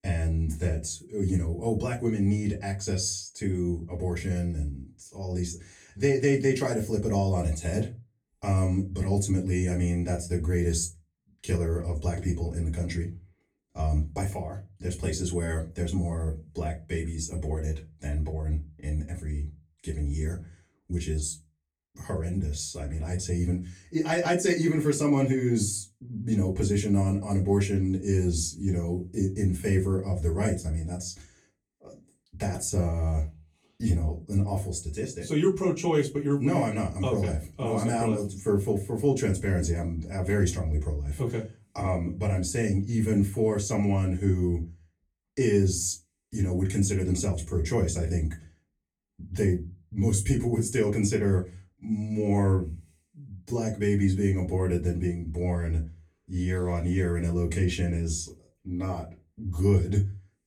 and that you know oh black women need access to abortion and all these they they, they try to flip it all on its head um but ultimately i mean that's the greatest killer of black people in the country um by far there's places where there's more Black babies aborted than born in every given year, which is horrendous. I mean, I'd say even, I, I'd say even for someone whose you know position on, on abortion is you know in favor of the rights. I mean, that's that's uh, you know an awful statistic. So you're pro-choice, but you're no, you're... I'm not. I'm oh, pro-life. Okay. Oh, no, so I'm, pro-life. Know, for full for full transparency. I'm very strongly pro-life. Okay, um, but I'm saying even for someone who is you know, would consider themselves pro-choice. I think they, most people would still consider more black babies being aborted than being born year on year in a location is not good.